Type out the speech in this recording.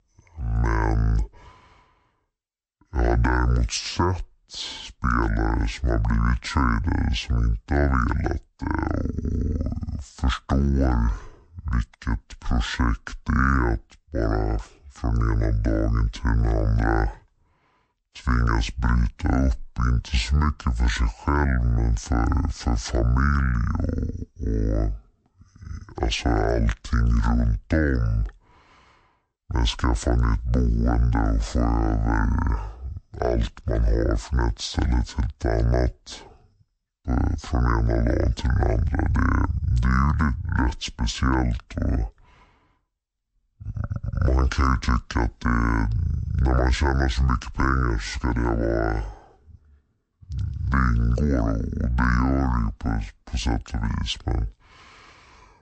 men jag har däremot sett spelare som har blivit tradade, som inte har velat det och förstår vilket projekt det är att bara från ena dagen till den andra tvingas bryta upp, inte så mycket för sig själv, men för, för familj och, och alltså allting runt om. Men få nytt boende och få över allt man har från ett ställe till ett annat, från ena dagen till den andra. Det, det är ju lite, rätt speciellt och man kan ju tycka att det, när man tjänar så mycket pengar så ska det vara det ingår och det gör det ju på, på sätt och vis. Men